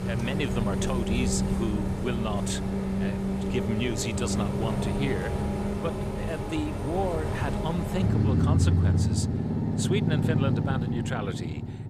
Uh, many of them are toadies who will not uh, give him news he does not want to hear. But uh, the war had unthinkable consequences. Sweden and Finland abandon neutrality.